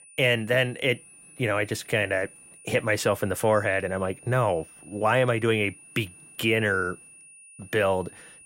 and then it, you know, I just kind of hit myself in the forehead and I'm like no why am I doing a beginner build